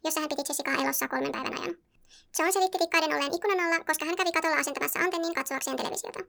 jossa hän piti Jessicaa elossa kolmen päivän ajan. John selitti tikkaiden olleen ikkunan alla, koska hän kävi katolla asentamassa antennin katsoakseen televisiota.